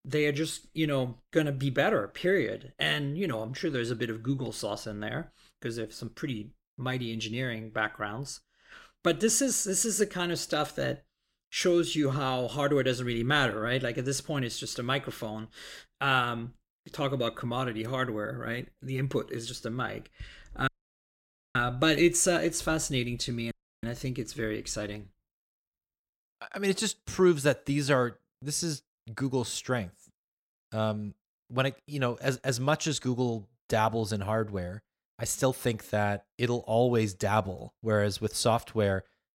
they are just you know gonna be better period and you know i'm sure there's a bit of google sauce in there because they have some pretty mighty engineering backgrounds but this is this is the kind of stuff that shows you how hardware doesn't really matter, right? Like at this point, it's just a microphone. You um, talk about commodity hardware, right? The input is just a mic. Uh, but it's uh, it's fascinating to me, and I think it's very exciting. I mean, it just proves that these are, this is Google's strength. Um, when it you know, as, as much as Google dabbles in hardware, I still think that it'll always dabble. Whereas with software,